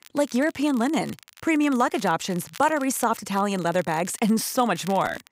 like European linen, premium luggage options, buttery soft Italian leather bags, and so much more.